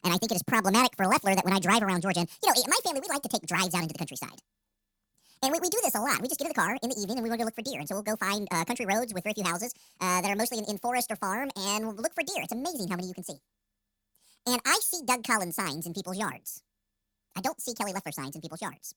And I think it is problematic for Leffler that when I drive around Georgia, and, you know, my family, we like to take drives out into the countryside and we, we do this a lot we just get in the car in the evening and we want to go look for deer and so we'll go find uh, country roads with very few houses uh, that are mostly in, in forest or farm and we'll look for deer it's amazing how many you can see and i see doug collins signs in people's yards i don't see kelly leffler signs in people's yards